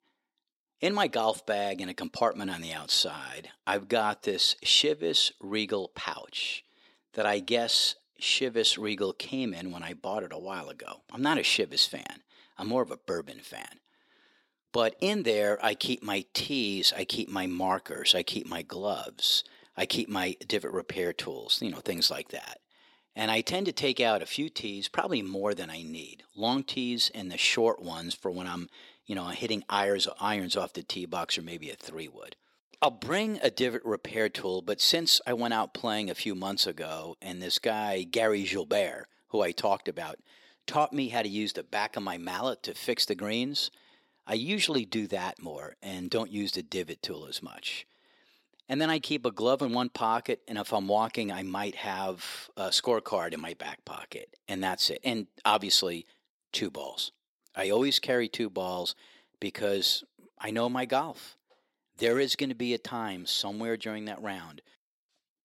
In my golf bag in a compartment on the outside, I've got this Chivas Regal pouch that I guess Chivas Regal came in when I bought it a while ago. I'm not a Chivas fan. I'm more of a bourbon fan. But in there, I keep my tees. I keep my markers. I keep my gloves. I keep my divot repair tools, you know, things like that. And I tend to take out a few tees, probably more than I need, long tees and the short ones for when I'm, you know, hitting irons, irons off the tee box or maybe a three wood. I'll bring a divot repair tool, but since I went out playing a few months ago and this guy, Gary Gilbert, who I talked about, taught me how to use the back of my mallet to fix the greens, I usually do that more and don't use the divot tool as much. And then I keep a glove in one pocket. And if I'm walking, I might have a scorecard in my back pocket. And that's it. And obviously, two balls. I always carry two balls because I know my golf. There is going to be a time somewhere during that round